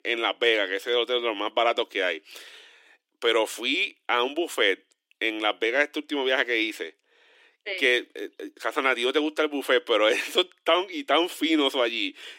en Las Vegas, que ese es otro de los más baratos que hay. Pero fui a un buffet en Las Vegas este último viaje que hice. Sí. que eh, casa te gusta el buffet pero eso tan y tan fino eso allí